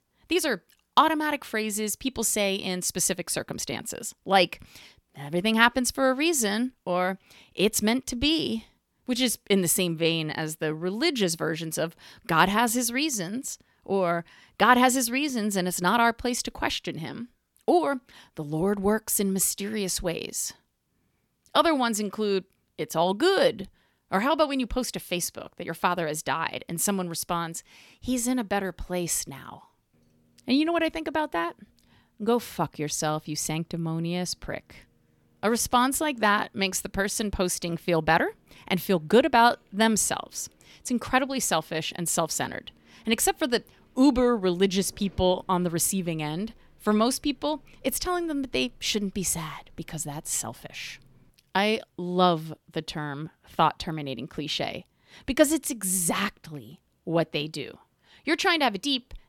These are automatic phrases people say in specific circumstances, like everything happens for a reason or it's meant to be, which is in the same vein as the religious versions of God has his reasons. Or, God has his reasons and it's not our place to question him. Or, the Lord works in mysterious ways. Other ones include, it's all good. Or, how about when you post to Facebook that your father has died and someone responds, he's in a better place now. And you know what I think about that? Go fuck yourself, you sanctimonious prick. A response like that makes the person posting feel better and feel good about themselves. It's incredibly selfish and self centered. And except for the uber religious people on the receiving end, for most people, it's telling them that they shouldn't be sad because that's selfish. I love the term thought terminating cliche because it's exactly what they do. You're trying to have a deep